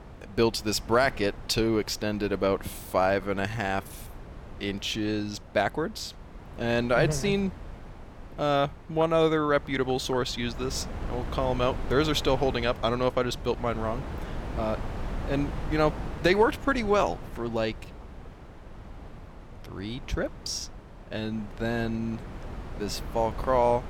built this bracket to extend it about five and a half inches backwards. And mm-hmm. I'd seen uh, one other reputable source use this. I won't call them out. Theirs are still holding up. I don't know if I just built mine wrong. Uh, and, you know, they worked pretty well for like three trips. And then this fall crawl,